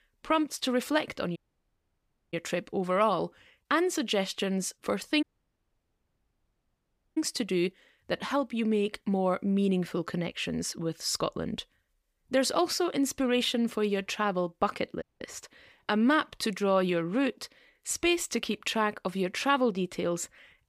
prompts to reflect on your trip overall, and suggestions for things to do that help you make more meaningful connections with Scotland. There's also inspiration for your travel bucket list, a map to draw your route, space to keep track of your travel details,